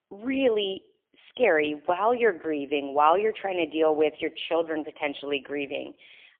really scary while you're grieving, while you're trying to deal with your children potentially grieving.